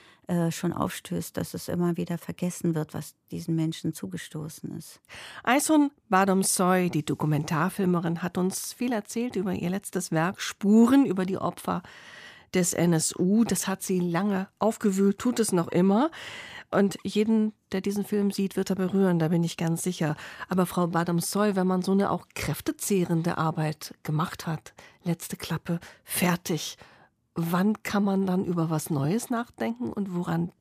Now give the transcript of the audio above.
äh, schon aufstößt, dass es immer wieder vergessen wird, was diesen Menschen zugestoßen ist. Aysun Badomsoy, die Dokumentarfilmerin, hat uns viel erzählt über ihr letztes Werk »Spuren über die Opfer des NSU«. Das hat sie lange aufgewühlt, tut es noch immer. Und jeden, der diesen Film sieht, wird er berühren, da bin ich ganz sicher. Aber Frau badam soll, wenn man so eine auch kräftezehrende Arbeit gemacht hat, letzte Klappe, fertig, wann kann man dann über was Neues nachdenken und woran